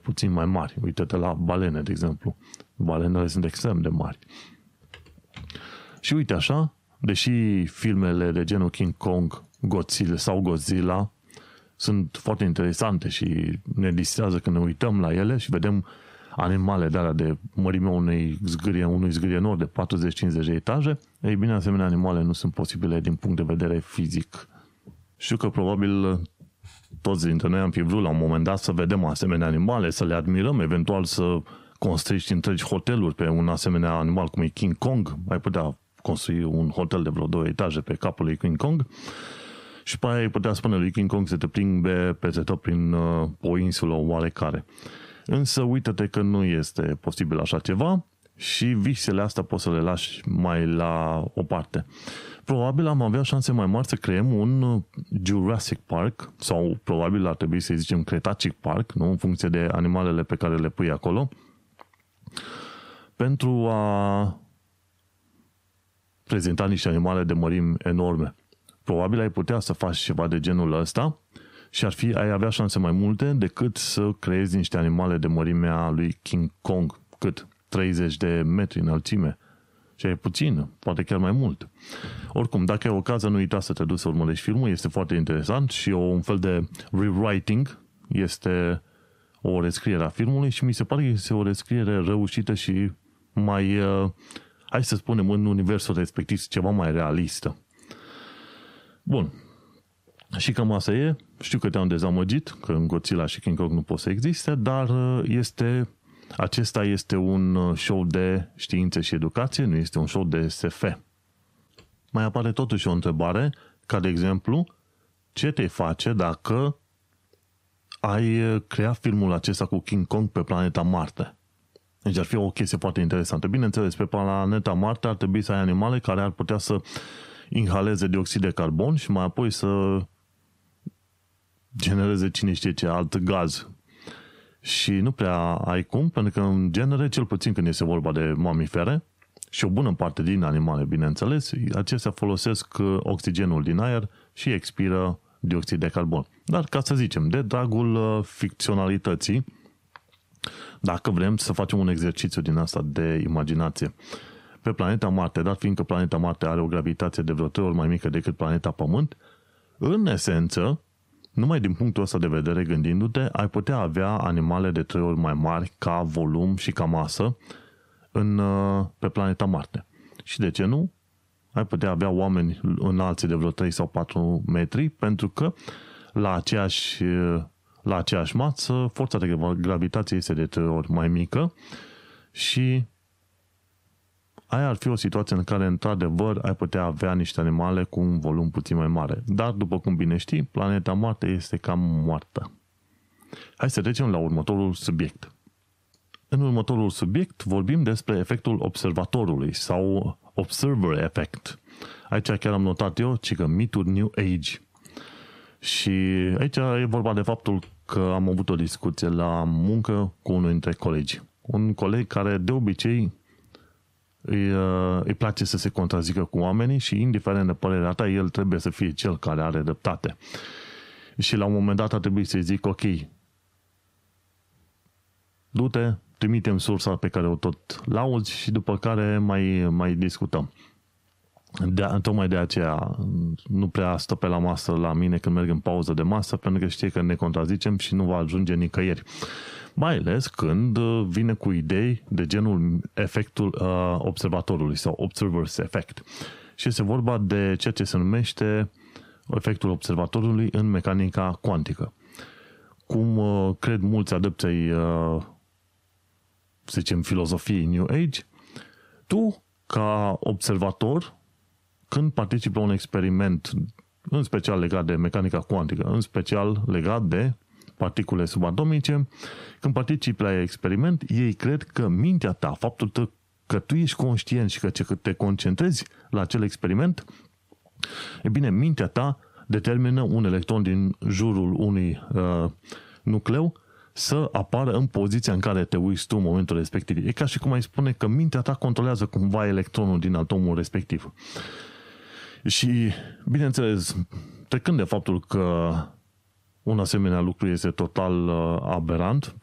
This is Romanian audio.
puțin mai mari. uite te la balene, de exemplu. Balenele sunt extrem de mari. Și uite așa, Deși filmele de genul King Kong, Godzilla sau Godzilla sunt foarte interesante și ne distrează când ne uităm la ele și vedem animale de mărimea unei zgârie, unui zgârienor de 40-50 de etaje, ei bine, asemenea animale nu sunt posibile din punct de vedere fizic. Știu că probabil toți dintre noi am fi vrut la un moment dat să vedem asemenea animale, să le admirăm, eventual să construiești întregi hoteluri pe un asemenea animal cum e King Kong, mai putea construi un hotel de vreo două etaje pe capul lui King Kong și pe aia putea spune lui King Kong să te plimbe pe tot prin o insulă oarecare. Însă uite-te că nu este posibil așa ceva și visele astea poți să le lași mai la o parte. Probabil am avea șanse mai mari să creăm un Jurassic Park sau probabil ar trebui să zicem Cretacic Park, nu? în funcție de animalele pe care le pui acolo, pentru a prezenta niște animale de mărim enorme. Probabil ai putea să faci ceva de genul ăsta și ar fi, ai avea șanse mai multe decât să creezi niște animale de a lui King Kong, cât 30 de metri înălțime, Și e puțin, poate chiar mai mult. Oricum, dacă e ocazia, nu uita să te duci să urmărești filmul, este foarte interesant și o, un fel de rewriting este o rescriere a filmului și mi se pare că este o rescriere reușită și mai Hai să spunem, în universul respectiv, ceva mai realistă. Bun, și cam asta e. Știu că te-am dezamăgit că Godzilla și King Kong nu pot să existe, dar este, acesta este un show de știință și educație, nu este un show de SF. Mai apare totuși o întrebare, ca de exemplu, ce te face dacă ai creat filmul acesta cu King Kong pe planeta Marte? Deci ar fi o chestie foarte interesantă. Bineînțeles, pe planeta Marte ar trebui să ai animale care ar putea să inhaleze dioxid de carbon și mai apoi să genereze cine știe ce alt gaz. Și nu prea ai cum, pentru că în genere, cel puțin când este vorba de mamifere, și o bună parte din animale, bineînțeles, acestea folosesc oxigenul din aer și expiră dioxid de carbon. Dar ca să zicem, de dragul ficționalității dacă vrem să facem un exercițiu din asta de imaginație. Pe planeta Marte, dar fiindcă planeta Marte are o gravitație de vreo trei ori mai mică decât planeta Pământ, în esență, numai din punctul ăsta de vedere, gândindu-te, ai putea avea animale de trei ori mai mari ca volum și ca masă în, pe planeta Marte. Și de ce nu? Ai putea avea oameni înalți de vreo 3 sau 4 metri, pentru că la aceeași la aceeași masă, forța de gravitație este de trei ori mai mică și aia ar fi o situație în care, într-adevăr, ai putea avea niște animale cu un volum puțin mai mare. Dar, după cum bine știi, planeta moarte este cam moartă. Hai să trecem la următorul subiect. În următorul subiect vorbim despre efectul observatorului sau observer effect. Aici chiar am notat eu, ci că mituri New Age. Și aici e vorba de faptul că am avut o discuție la muncă cu unul dintre colegi. Un coleg care de obicei îi, place să se contrazică cu oamenii și indiferent de părerea ta, el trebuie să fie cel care are dreptate. Și la un moment dat a trebui să-i zic, ok, du-te, trimitem sursa pe care o tot lauzi și după care mai, mai discutăm. De, tocmai de aceea nu prea stă pe la masă la mine când merg în pauză de masă, pentru că știe că ne contrazicem și nu va ajunge nicăieri. Mai ales când vine cu idei de genul efectul observatorului sau observer's effect, și este vorba de ceea ce se numește efectul observatorului în mecanica cuantică. Cum cred mulți adepții, să zicem, filozofiei New Age, tu, ca observator, când participă un experiment, în special legat de mecanica cuantică, în special legat de particule subatomice, când particip la ei experiment, ei cred că mintea ta, faptul că tu ești conștient și că te concentrezi la acel experiment, e bine, mintea ta determină un electron din jurul unui uh, nucleu să apară în poziția în care te uiți tu în momentul respectiv. E ca și cum ai spune că mintea ta controlează cumva electronul din atomul respectiv. Și, bineînțeles, trecând de faptul că un asemenea lucru este total aberant,